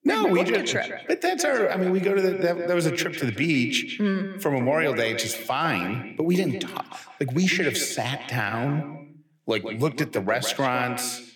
no, we did a trip. But that's our. I mean, we go to the. That, that was a trip to the beach mm. for Memorial Day, which is fine. But we didn't talk. Like we should have sat down, like looked at the restaurants.